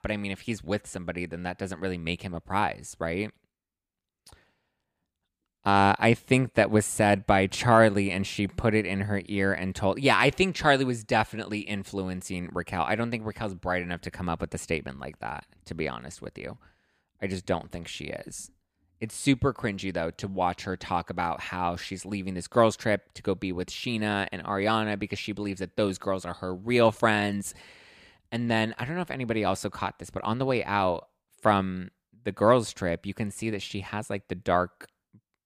I mean, if he's with somebody, then that doesn't really make him a prize, right? Uh, I think that was said by Charlie and she put it in her ear and told, yeah, I think Charlie was definitely influencing Raquel. I don't think Raquel's bright enough to come up with a statement like that, to be honest with you. I just don't think she is. It's super cringy though to watch her talk about how she's leaving this girls' trip to go be with Sheena and Ariana because she believes that those girls are her real friends. And then I don't know if anybody also caught this, but on the way out from the girls' trip, you can see that she has like the dark,